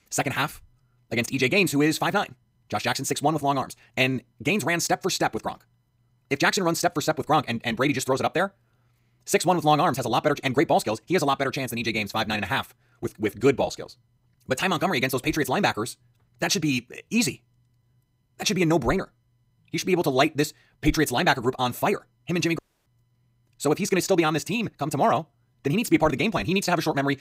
second half Against EJ Gaines, who is five nine. Josh Jackson, six one with long arms. And Gaines ran step for step with Gronk. If Jackson runs step for step with Gronk and, and Brady just throws it up there, 6'1 with long arms has a lot better ch- and great ball skills. He has a lot better chance than EJ Gaines, five nine and a half with with good ball skills. But Ty Montgomery against those Patriots linebackers, that should be easy. That should be a no brainer. He should be able to light this Patriots linebacker group on fire, him and Jimmy Graham. So, if he's going to still be on this team come tomorrow, then he needs to be a part of the game plan. He needs to have a short memory.